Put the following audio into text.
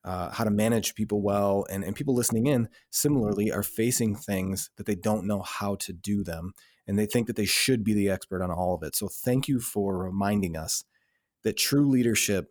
Uh, how to manage people well. And, and people listening in similarly are facing things that they don't know how to do them. And they think that they should be the expert on all of it. So thank you for reminding us that true leadership